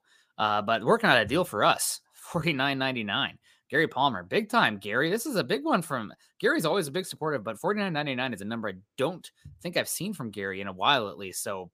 uh, but working out a deal for us forty nine ninety nine. Gary Palmer, big time, Gary. This is a big one from Gary's. Always a big supporter, but forty nine ninety nine is a number I don't think I've seen from Gary in a while, at least. So